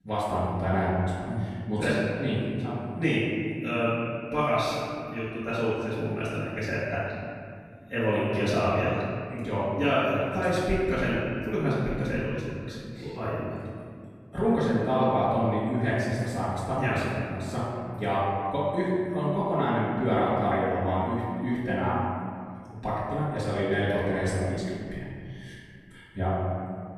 mm. ja näin poispäin. Mm. Mut Täs, se, niin, sano. Niin. Öö, paras juttu tässä uutisessa mun mielestä on ehkä se, että Evolinkkiä saa vielä. Joo, ja taisi pikkasen, tulikohan se pikkasen edullisemmaksi kuin aiemmin? Runkosetit alkaa 1900 piskari kanssa ja ko- yh- on kokonainen pyörä on tarjolla vain yht- yhtenä niin pakettina ja se oli 4450.